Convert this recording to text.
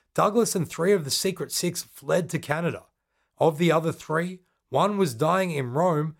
Douglass and three of the Secret Six fled to Canada. Of the other three, one was dying in Rome,